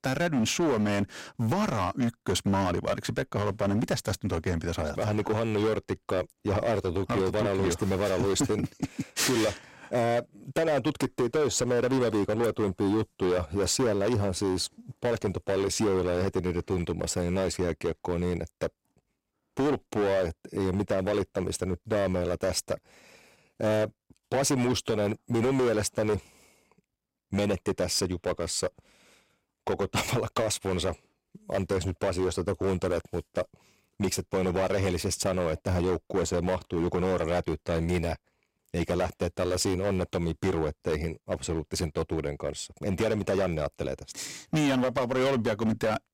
Rädyn Suomeen vara ykkös Pekka Halopainen, mitä tästä nyt oikein pitäisi ajatella? Vähän niin kuin Hannu Jortikka ja Arto Tukio, varaluistimme varaluistin. Tukio. varaluistin. Kyllä. Tänään tutkittiin töissä meidän viime viikon luetuimpia juttuja ja siellä ihan siis palkintopallisijoilla ja heti niiden tuntumassa niin naisia niin, että pulppua, että ei ole mitään valittamista nyt daameilla tästä. Pasi Mustonen minun mielestäni menetti tässä jupakassa koko tavalla kasvonsa. Anteeksi nyt Pasi, jos tätä kuuntelet, mutta miksi et voinut vaan rehellisesti sanoa, että tähän joukkueeseen mahtuu joku nuori Räty tai minä eikä lähteä tällaisiin onnettomiin piruetteihin absoluuttisen totuuden kanssa. En tiedä, mitä Janne ajattelee tästä. Niin, vapaa olympiakomitea